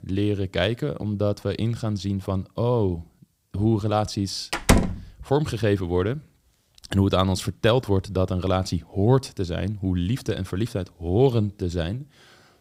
leren kijken, omdat we in gaan zien van oh hoe relaties vormgegeven worden en hoe het aan ons verteld wordt dat een relatie hoort te zijn, hoe liefde en verliefdheid horen te zijn,